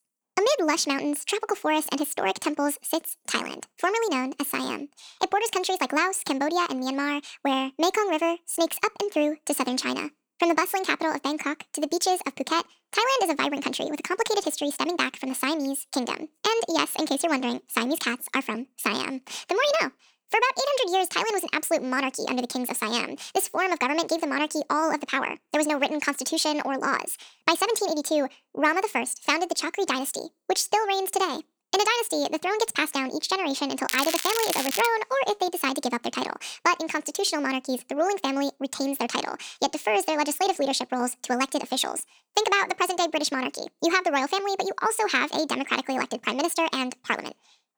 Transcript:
amid lush mountains tropical forests and historic temples sits thailand formerly known as siam it borders countries like laos cambodia and myanmar where mekong river snakes up and through to southern china from the bustling capital of bangkok to the beaches of phuket Thailand is a vibrant country with a complicated history stemming back from the Siamese kingdom. And yes, in case you're wondering, Siamese cats are from Siam. The more you know. For about 800 years, Thailand was an absolute monarchy under the kings of Siam. This form of government gave the monarchy all of the power. There was no written constitution or laws. By 1782, Rama I founded the Chakri dynasty, which still reigns today. In a dynasty, the throne gets passed down each generation until either the family is overthrown or if they decide to give up their title. But in constitutional monarchies, the ruling family retains their title, yet defers their legislative leadership roles to elected officials. Think about the present day British monarchy you have the royal family, but you also have a democratically elected prime minister and parliament.